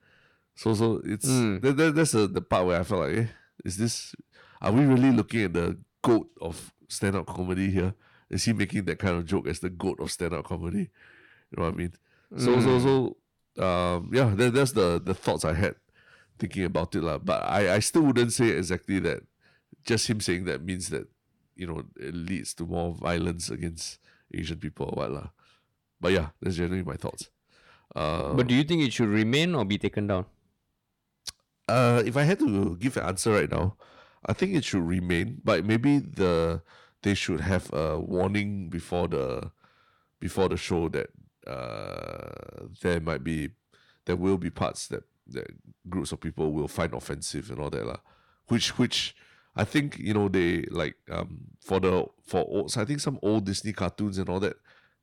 So so it's mm. that, that, that's a, the part where I felt like, eh, is this? Are we really looking at the goat of stand up comedy here? Is he making that kind of joke as the goat of stand up comedy? You know what I mean? Mm. So so so, so um, yeah, that, that's the the thoughts I had thinking about it la, But I I still wouldn't say exactly that. Just him saying that means that you know it leads to more violence against. Asian people or what. But yeah, that's generally my thoughts. Uh, but do you think it should remain or be taken down? Uh, if I had to give an answer right now, I think it should remain but maybe the they should have a warning before the before the show that uh, there might be there will be parts that, that groups of people will find offensive and all that. Which which I think you know they like um, for the for old, so I think some old Disney cartoons and all that